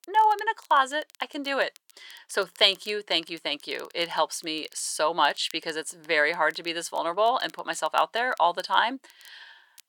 no i'm in a closet i can do it So, thank you, thank you, thank you. It helps me so much because it's very hard to be this vulnerable and put myself out there all the time.